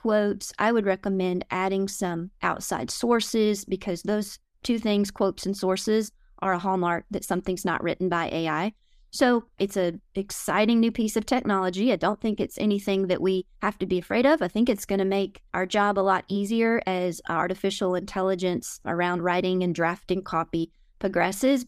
I would recommend adding some outside sources because those two things, quotes and sources, are a hallmark that something's not written by AI. So, it's an exciting new piece of technology. I don't think it's anything that we have to be afraid of. I think it's going to make our job a lot easier as artificial intelligence around writing and drafting copy progresses.